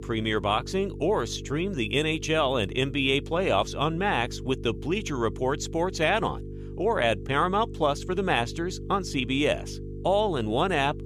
Premier Boxing or stream the NHL and NBA playoffs on Max with the Bleacher Report Sports add-on, or add Paramount Plus for the Masters on CBS all in one app